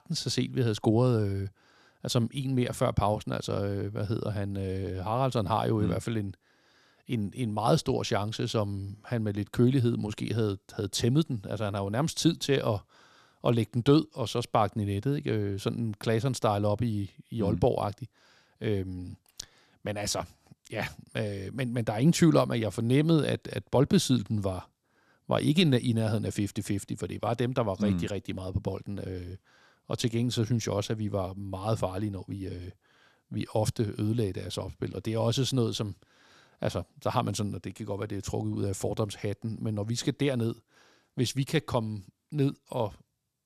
have at set, at vi havde scoret øh, altså en mere før pausen. Altså, øh, hvad hedder han? Øh, Haraldson har jo mm. i hvert fald en, en en meget stor chance, som han med lidt kølighed måske havde, havde tæmmet den. Altså, han har jo nærmest tid til at og lægge den død, og så spark den i nettet, ikke? Sådan en style op i, i aalborg mm. Øhm, men altså, ja, øh, men, men, der er ingen tvivl om, at jeg fornemmede, at, at boldbesiddelsen var, var ikke i nærheden af 50-50, for det var dem, der var mm. rigtig, rigtig meget på bolden. Øh, og til gengæld, så synes jeg også, at vi var meget farlige, når vi, øh, vi ofte ødelagde deres opspil. Og det er også sådan noget, som Altså, så har man sådan, og det kan godt være, det er trukket ud af fordomshatten, men når vi skal derned, hvis vi kan komme ned og,